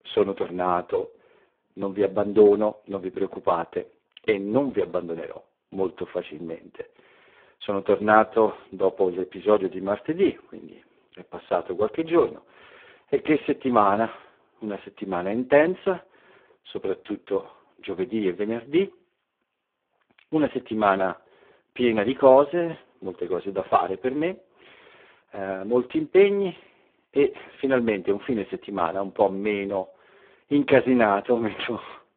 sono tornato, non vi abbandono, non vi preoccupate e non vi abbandonerò molto facilmente. Sono tornato dopo l'episodio di martedì quindi è passato qualche giorno e che settimana una settimana intensa soprattutto giovedì e venerdì una settimana piena di cose molte cose da fare per me eh, molti impegni e finalmente un fine settimana un po' meno incasinato meno,